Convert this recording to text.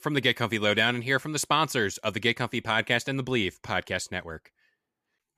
from the Get Comfy lowdown and hear from the sponsors of the Get Comfy podcast and the Believe Podcast Network.